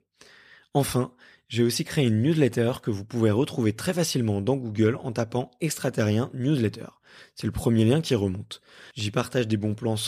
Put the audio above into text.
Enfin, j'ai aussi créé une newsletter que vous pouvez retrouver très facilement dans Google en tapant extraterrien newsletter. C'est le premier lien qui remonte. J'y partage des bons plans